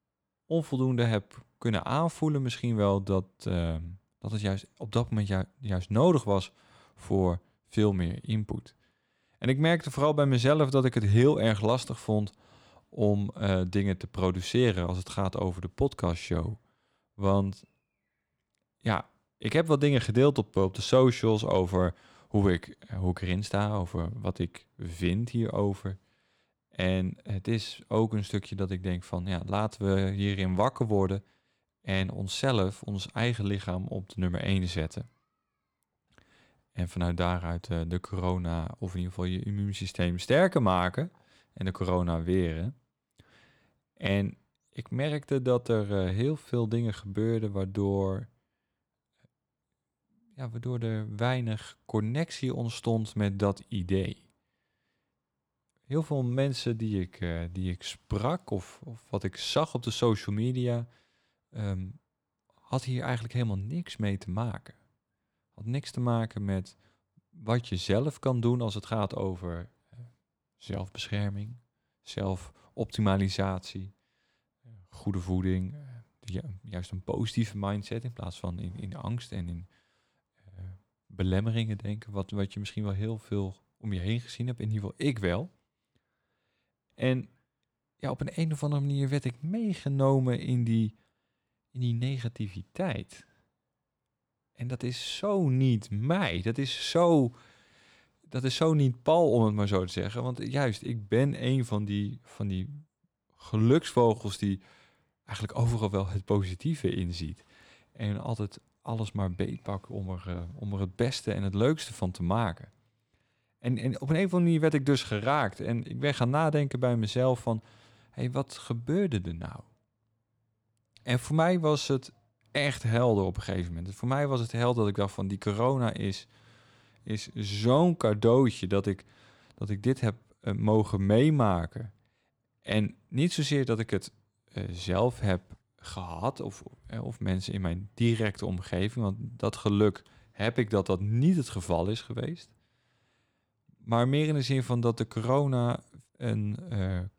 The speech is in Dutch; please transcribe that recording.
onvoldoende heb kunnen aanvoelen. Misschien wel dat, uh, dat het juist op dat moment, ju- juist nodig was voor veel meer input. En ik merkte vooral bij mezelf dat ik het heel erg lastig vond om uh, dingen te produceren als het gaat over de podcastshow, want ja. Ik heb wat dingen gedeeld op, op de socials over hoe ik, hoe ik erin sta, over wat ik vind hierover. En het is ook een stukje dat ik denk van, ja, laten we hierin wakker worden en onszelf, ons eigen lichaam, op de nummer 1 zetten. En vanuit daaruit de corona, of in ieder geval je immuunsysteem sterker maken en de corona weren. En ik merkte dat er heel veel dingen gebeurden waardoor... Ja, waardoor er weinig connectie ontstond met dat idee. Heel veel mensen die ik, uh, die ik sprak of, of wat ik zag op de social media, um, had hier eigenlijk helemaal niks mee te maken. Had niks te maken met wat je zelf kan doen als het gaat over zelfbescherming, zelfoptimalisatie, goede voeding, ju- juist een positieve mindset in plaats van in, in angst en in belemmeringen denken wat wat je misschien wel heel veel om je heen gezien hebt in ieder geval ik wel en ja op een, een of andere manier werd ik meegenomen in die in die negativiteit en dat is zo niet mij dat is zo dat is zo niet Paul om het maar zo te zeggen want juist ik ben een van die van die geluksvogels die eigenlijk overal wel het positieve inziet en altijd alles maar beetpakken om er, uh, om er het beste en het leukste van te maken. En, en op een of andere manier werd ik dus geraakt. En ik ben gaan nadenken bij mezelf van... Hé, hey, wat gebeurde er nou? En voor mij was het echt helder op een gegeven moment. En voor mij was het helder dat ik dacht van... Die corona is, is zo'n cadeautje dat ik, dat ik dit heb uh, mogen meemaken. En niet zozeer dat ik het uh, zelf heb gehad of, of mensen in mijn directe omgeving want dat geluk heb ik dat dat niet het geval is geweest maar meer in de zin van dat de corona een uh,